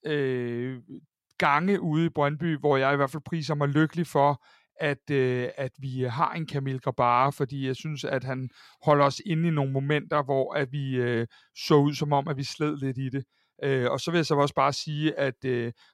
Øh, Gange ude i Brøndby, hvor jeg i hvert fald priser mig lykkelig for, at, øh, at vi øh, har en Kamil Grabare, fordi jeg synes, at han holder os inde i nogle momenter, hvor at vi øh, så ud, som om at vi sled lidt i det. Øh, og så vil jeg så også bare sige, at